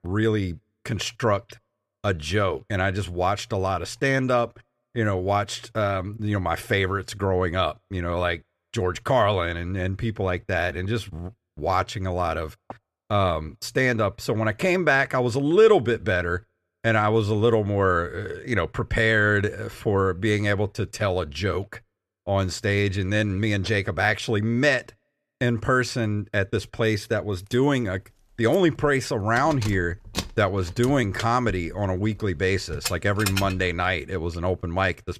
really construct a joke? And I just watched a lot of stand up, you know, watched, um, you know, my favorites growing up, you know, like George Carlin and, and people like that, and just watching a lot of um, stand up. So when I came back, I was a little bit better and I was a little more, you know, prepared for being able to tell a joke on stage. And then me and Jacob actually met. In person at this place that was doing a the only place around here that was doing comedy on a weekly basis, like every Monday night it was an open mic, this